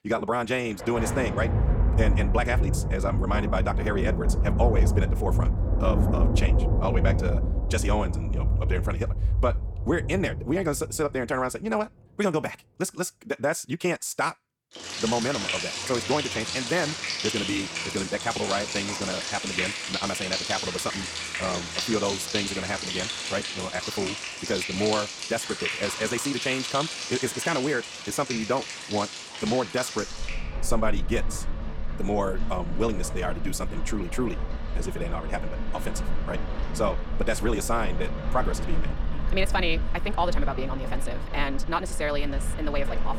you got LeBron James doing his thing, right? And, and black athletes as I'm reminded by Dr. Harry Edwards have always been at the forefront of of change. All the way back to Jesse Owens and you know up there in front of Hitler. But we're in there. We ain't going to sit up there and turn around and say, "You know what? We're going to go back." Let's let's that, that's you can't stop the momentum of that, so it's going to change. And then there's going to be there's going to be that capital riot thing is going to happen again. I'm not saying that the capital, but something, um, a few of those things are going to happen again, right? You know, act the fool because the more desperate they as as they see the change come, it, it's it's kind of weird. It's something you don't want. The more desperate. Somebody gets the more um, willingness they are to do something truly, truly as if it hadn't already happened, but offensive, right? So, but that's really a sign that progress is being made. Yeah. I mean, it's funny. I think all the time about being on the offensive and not necessarily in this, in the way of like off,